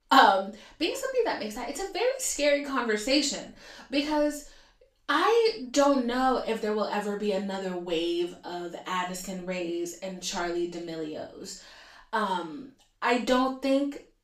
um being somebody that makes that it's a very scary conversation because i don't know if there will ever be another wave of addison rays and charlie d'amelios um i don't think